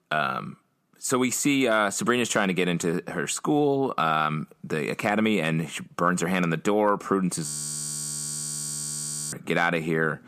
so we see uh, Sabrina's trying to get into her school, um, the academy, and she burns her hand on the door. Prudence is Get out of here.